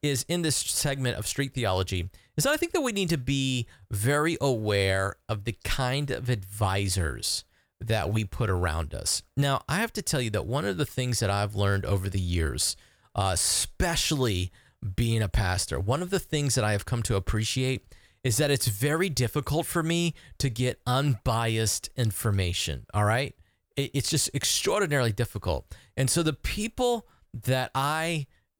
is in this segment of Street Theology, is that I think that we need to be very aware of the kind of advisors— that we put around us now i have to tell you that one of the things that i've learned over the years uh, especially being a pastor one of the things that i have come to appreciate is that it's very difficult for me to get unbiased information all right it's just extraordinarily difficult and so the people that i